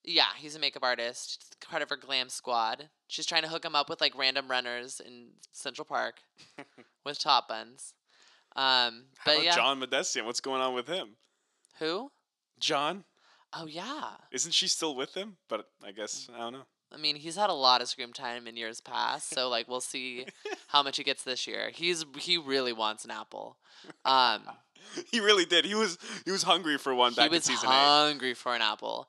Yeah, he's a makeup artist. He's part of her glam squad. She's trying to hook him up with like random runners in Central Park with top buns. Um, How but about yeah. John Modestian, what's going on with him? Who? John. Oh, yeah. Isn't she still with him? But I guess, I don't know. I mean, he's had a lot of scream time in years past, so like we'll see how much he gets this year. He's he really wants an apple. Um, he really did. He was he was hungry for one back he in was season hungry eight. Hungry for an apple.